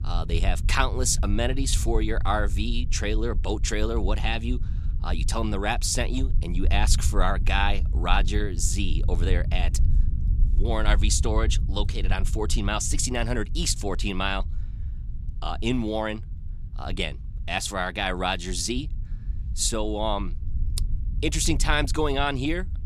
Uh, they have countless amenities for your rv trailer boat trailer what have you uh, you tell them the RAP sent you and you ask for our guy roger z over there at warren rv storage located on 14 mile 6900 east 14 mile uh, in warren uh, again ask for our guy roger z so um, interesting times going on here